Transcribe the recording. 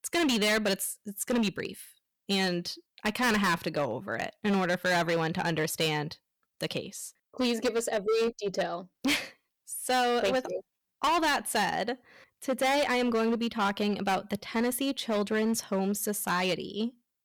It's going to be there, but it's it's going to be brief. And I kind of have to go over it in order for everyone to understand the case. Please give us every detail. so, Thank with you. all that said, today I am going to be talking about the Tennessee Children's Home Society,